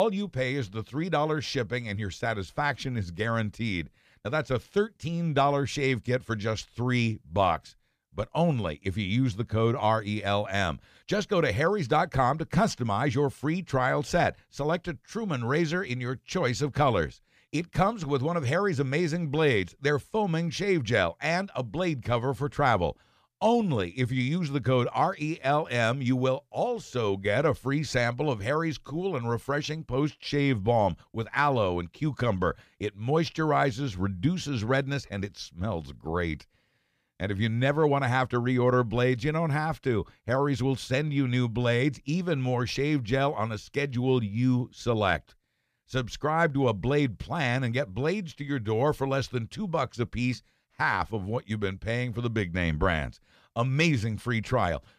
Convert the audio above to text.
you pay is the $3 shipping and your satisfaction is guaranteed. Now that's a $13 shave kit for just 3 bucks, but only if you use the code RELM. Just go to harrys.com to customize your free trial set. Select a Truman razor in your choice of colors. It comes with one of Harry's amazing blades, their foaming shave gel, and a blade cover for travel. Only if you use the code RELM, you will also get a free sample of Harry's cool and refreshing post shave balm with aloe and cucumber. It moisturizes, reduces redness, and it smells great. And if you never want to have to reorder blades, you don't have to. Harry's will send you new blades, even more shave gel on a schedule you select. Subscribe to a blade plan and get blades to your door for less than two bucks a piece, half of what you've been paying for the big name brands. Amazing free trial.